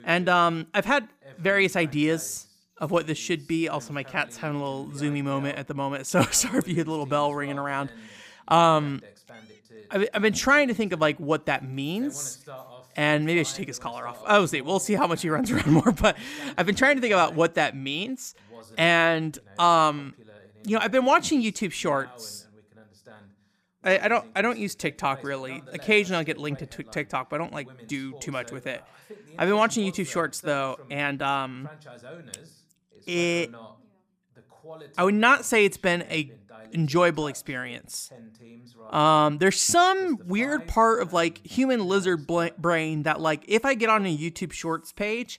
and um, i've had various ideas of what this should be also my cat's having a little zoomy moment at the moment so sorry if you had a little bell ringing around um, I've, I've been trying to think of like what that means and maybe i should take his collar off i'll see we'll see how much he runs around more but i've been trying to think about what that means and um you know i've been watching youtube shorts I, I don't i don't use tiktok really occasionally i'll get linked to tiktok but i don't like do too much with it i've been watching youtube shorts though and um it i would not say it's been a enjoyable experience um there's some weird part of like human lizard brain that like if i get on a youtube shorts page